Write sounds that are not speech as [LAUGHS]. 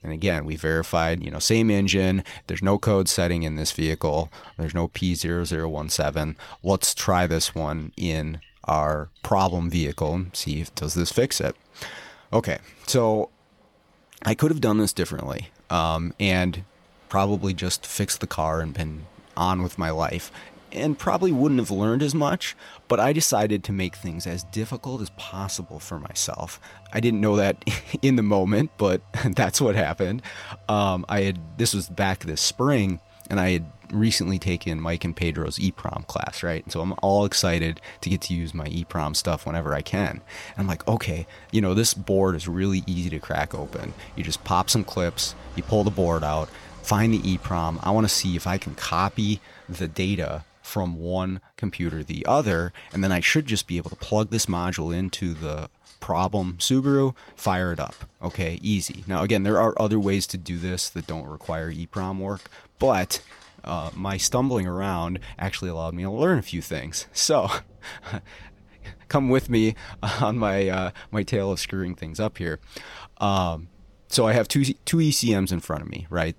and again we verified you know same engine there's no code setting in this vehicle there's no p0017 let's try this one in our problem vehicle and see if does this fix it okay so i could have done this differently um, and probably just fixed the car and been on with my life and probably wouldn't have learned as much, but I decided to make things as difficult as possible for myself. I didn't know that in the moment, but that's what happened. Um, I had this was back this spring, and I had recently taken Mike and Pedro's EEPROM class, right? And so I'm all excited to get to use my EEPROM stuff whenever I can. And I'm like, okay, you know, this board is really easy to crack open. You just pop some clips, you pull the board out, find the EEPROM. I want to see if I can copy the data from one computer, to the other, and then I should just be able to plug this module into the problem Subaru, fire it up. Okay. Easy. Now, again, there are other ways to do this that don't require EEPROM work, but, uh, my stumbling around actually allowed me to learn a few things. So [LAUGHS] come with me on my, uh, my tale of screwing things up here. Um, so I have two, two ECMs in front of me, right?